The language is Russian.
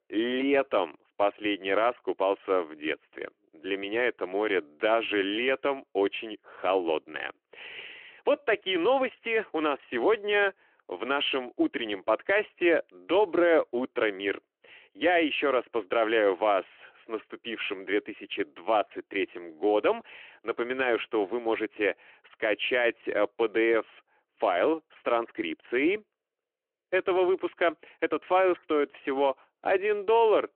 летом в последний раз купался в детстве. Для меня это море даже летом очень холодное. Вот такие новости у нас сегодня в нашем утреннем подкасте. Доброе утро, мир. Я еще раз поздравляю вас с наступившим 2023 годом. Напоминаю, что вы можете скачать PDF-файл с транскрипцией этого выпуска. Этот файл стоит всего 1 доллар